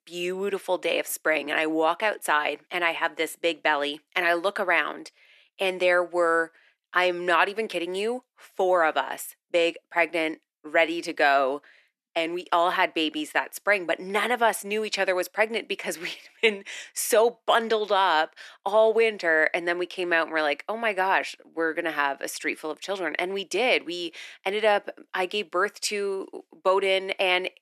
beautiful day of spring, and I walk outside, and I have this big belly, and I look around, and there were, I am not even kidding you, four of us, big, pregnant, ready to go and we all had babies that spring but none of us knew each other was pregnant because we'd been so bundled up all winter and then we came out and we're like oh my gosh we're going to have a street full of children and we did we ended up I gave birth to Bodin and